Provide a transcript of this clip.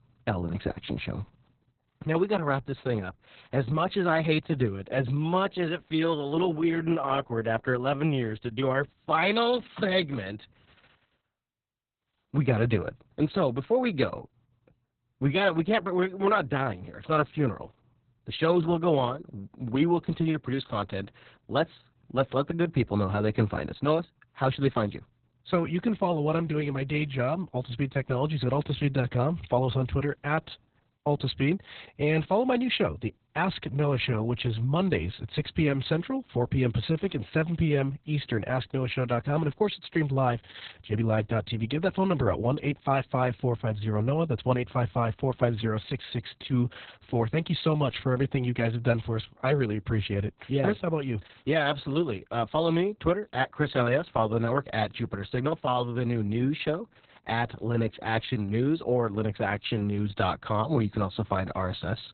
L Linux Action Show. Now we got to wrap this thing up. As much as I hate to do it, as much as it feels a little weird and awkward after eleven years to do our final segment, we got to do it. And so before we go we got it we can't we're not dying here it's not a funeral the shows will go on we will continue to produce content let's let's let the good people know how they can find us Noah, how should they find you so you can follow what i'm doing in my day job altaspeed technologies at altaspeed.com follow us on twitter at altaspeed and follow my new show the Ask Noah Show, which is Mondays at 6 p.m. Central, 4 p.m. Pacific, and 7 p.m. Eastern. AskNoahShow.com. And of course, it's streamed live, jblive.tv. Give that phone number out, 1 450 Noah. That's 1 450 6624. Thank you so much for everything you guys have done for us. I really appreciate it. Yeah. Chris, how about you? Yeah, absolutely. Uh, follow me, Twitter, at ChrisLAS. Follow the network at Jupiter Signal. Follow the new news show at LinuxActionNews or LinuxActionNews.com, where you can also find RSS